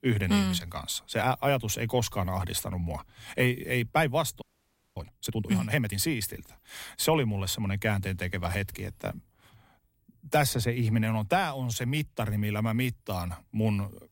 Yhden mm. ihmisen kanssa. Se ajatus ei koskaan ahdistanut mua. Ei, ei päinvastoin, se tuntui mm. ihan hemmetin siistiltä. Se oli mulle semmoinen käänteen tekevä hetki, että tässä se ihminen on, tämä on se mittari, millä mä mittaan mun